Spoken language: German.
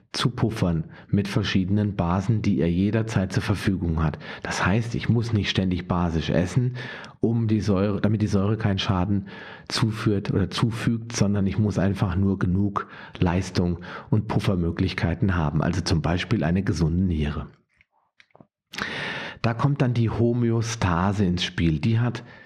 zu puffern mit verschiedenen Basen, die er jederzeit zur Verfügung hat. Das heißt, ich muss nicht ständig basisch essen, um die Säure, damit die Säure keinen Schaden zuführt oder zufügt, sondern ich muss einfach nur genug Leistung und Puffermöglichkeiten haben. Also zum Beispiel eine gesunde Niere. Da kommt dann die Homöostase ins Spiel. Die hat